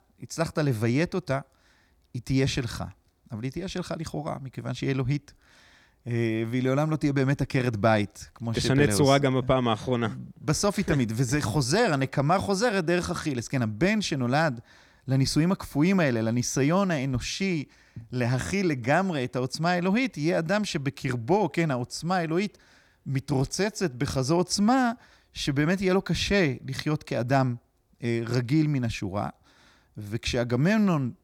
לביית אותה, היא תהיה שלך. אבל היא תהיה שלך לכאורה, מכיוון שהיא אלוהית, והיא לעולם לא תהיה באמת עקרת בית, כמו שפלאוס. תשנה צורה גם בפעם האחרונה. בסוף היא תמיד, וזה חוזר, הנקמה חוזרת דרך אכילס, כן, הבן שנולד... לניסויים הקפואים האלה, לניסיון האנושי להכיל לגמרי את העוצמה האלוהית, יהיה אדם שבקרבו, כן, העוצמה האלוהית מתרוצצת בכזו עוצמה, שבאמת יהיה לו קשה לחיות כאדם רגיל מן השורה. וכשאגמנון